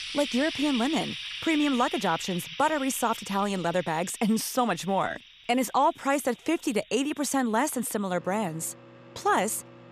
like european linen premium luggage options buttery soft italian leather bags and so much more and is all priced at 50 to 80 percent less than similar brands. Plus,